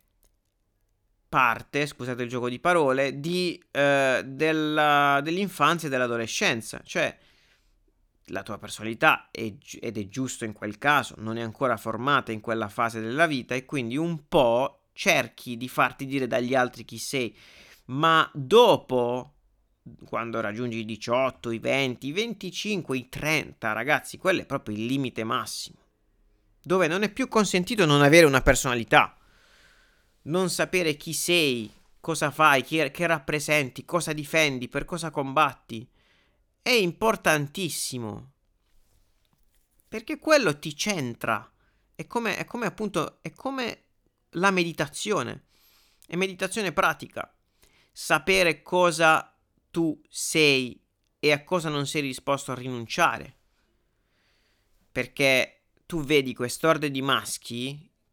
parte, scusate il gioco di parole, di, eh, della, dell'infanzia e dell'adolescenza. Cioè, la tua personalità, è, ed è giusto in quel caso, non è ancora formata in quella fase della vita, e quindi un po' cerchi di farti dire dagli altri chi sei, ma dopo. Quando raggiungi i 18, i 20, i 25, i 30, ragazzi. Quello è proprio il limite massimo. Dove non è più consentito non avere una personalità. Non sapere chi sei, cosa fai, che rappresenti, cosa difendi, per cosa combatti. È importantissimo. Perché quello ti c'entra. È come, è come appunto: è come la meditazione. È meditazione pratica. Sapere cosa. Tu sei e a cosa non sei disposto a rinunciare. Perché tu vedi quest'ordine di maschi